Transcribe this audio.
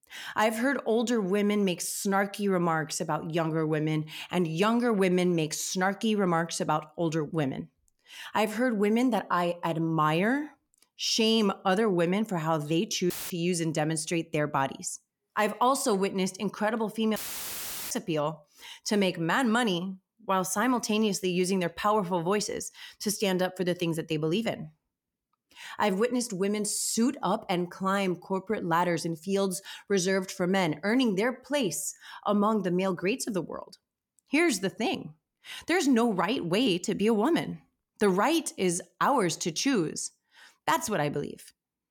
I've heard older women make snarky remarks about younger women, and younger women make snarky remarks about older women. I've heard women that I admire shame other women for how they choose to use and demonstrate their bodies. I've also witnessed incredible females appeal to make mad money while simultaneously using their powerful voices to stand up for the things that they believe in. I've witnessed women suit up and climb corporate ladders in fields reserved for men, earning their place among the male greats of the world. Here's the thing there's no right way to be a woman. The right is ours to choose. That's what I believe.